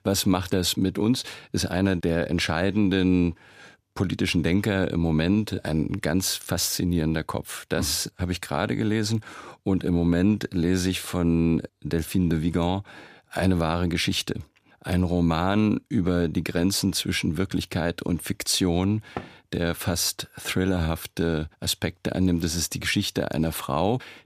Was macht das mit uns? Ist einer der entscheidenden politischen Denker im Moment ein ganz faszinierender Kopf. Das hm. habe ich gerade gelesen und im Moment lese ich von Delphine de Vigan Eine wahre Geschichte. Ein Roman über die Grenzen zwischen Wirklichkeit und Fiktion der fast thrillerhafte Aspekte annimmt. Das ist die Geschichte einer Frau,